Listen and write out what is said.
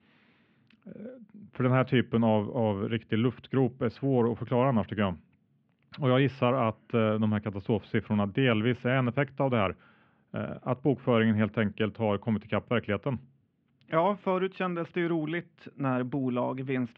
För den här typen av, av riktig luftgrop är svår att förklara annars tycker jag. Och jag gissar att eh, de här katastrofsiffrorna delvis är en effekt av det här. Eh, att bokföringen helt enkelt har kommit ikapp i verkligheten. Ja, förut kändes det ju roligt när bolag